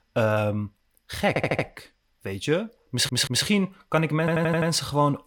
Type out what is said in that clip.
um, gek, weet je? Misschien kan ik mensen gewoon